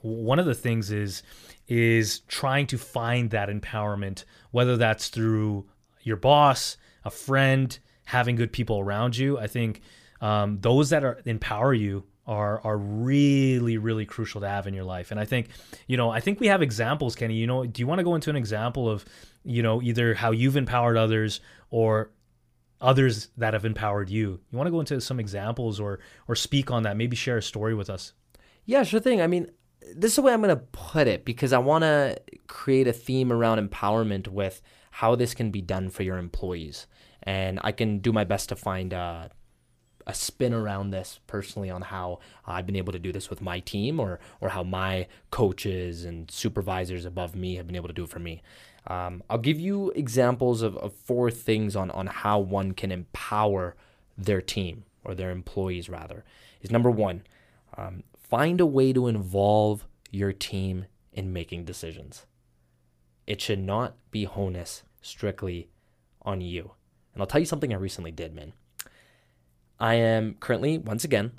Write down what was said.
one of the things is is trying to find that empowerment, whether that's through your boss, a friend having good people around you i think um, those that are, empower you are, are really really crucial to have in your life and i think you know i think we have examples kenny you know do you want to go into an example of you know either how you've empowered others or others that have empowered you you want to go into some examples or or speak on that maybe share a story with us yeah sure thing i mean this is the way i'm going to put it because i want to create a theme around empowerment with how this can be done for your employees and I can do my best to find a, a spin around this personally on how I've been able to do this with my team or, or how my coaches and supervisors above me have been able to do it for me. Um, I'll give you examples of, of four things on, on how one can empower their team or their employees, rather. Is number one, um, find a way to involve your team in making decisions. It should not be honest strictly on you. And I'll tell you something I recently did, man. I am currently, once again,